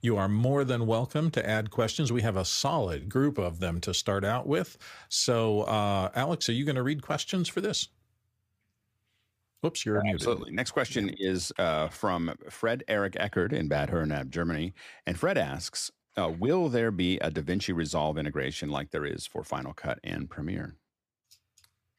you are more than welcome to add questions. We have a solid group of them to start out with. So, uh, Alex, are you going to read questions for this? Oops, you're uh, muted. Absolutely. Next question yeah. is uh, from Fred Eric Eckert in Bad Hörnab, Germany. And Fred asks, uh, will there be a DaVinci Resolve integration like there is for Final Cut and Premiere?